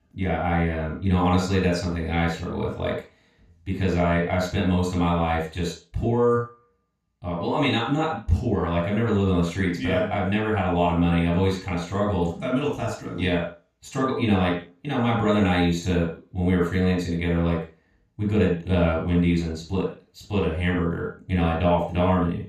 Yeah, I um you know, honestly, that's something that I struggle with. Like because I, I've spent most of my life just poor. Uh, well, I mean not not poor, like I've never lived on the streets, yeah. but I've, I've never had a lot of money. I've always kind of struggled. That middle class struggle. Yeah. Struggle you know, like, you know, my brother and I used to when we were freelancing together, like we'd go to uh, Wendy's and split split a hamburger, you know, I like doll off the dollar menu.